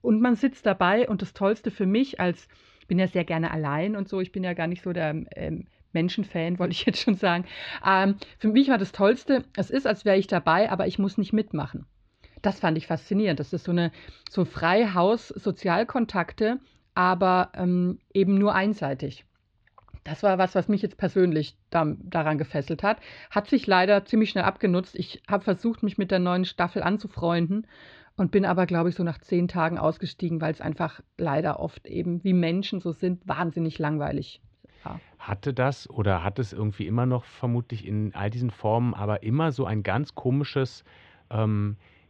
und man sitzt dabei und das Tollste für mich, als ich bin ja sehr gerne allein und so, ich bin ja gar nicht so der ähm, Menschenfan, wollte ich jetzt schon sagen, ähm, für mich war das Tollste, es ist, als wäre ich dabei, aber ich muss nicht mitmachen. Das fand ich faszinierend. Das ist so eine so Freihaus-Sozialkontakte, aber ähm, eben nur einseitig. Das war was, was mich jetzt persönlich da, daran gefesselt hat. Hat sich leider ziemlich schnell abgenutzt. Ich habe versucht, mich mit der neuen Staffel anzufreunden und bin aber glaube ich so nach zehn Tagen ausgestiegen, weil es einfach leider oft eben wie Menschen so sind, wahnsinnig langweilig war. Hatte das oder hat es irgendwie immer noch vermutlich in all diesen Formen, aber immer so ein ganz komisches ähm